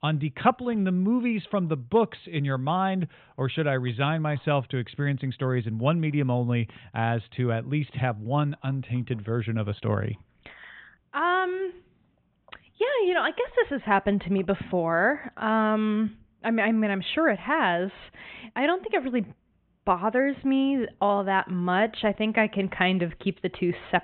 on decoupling the movies from the books in your mind or should I resign myself to experiencing stories in one medium only as to at least have one untainted version of a story um yeah you know I guess this has happened to me before um, I mean I mean I'm sure it has I don't think I've really bothers me all that much. I think I can kind of keep the two